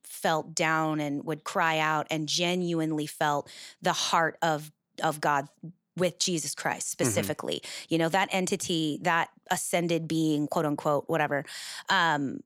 felt down and would cry out and genuinely felt the heart of, of God with Jesus Christ specifically, mm-hmm. you know, that entity, that ascended being, quote unquote, whatever. Um,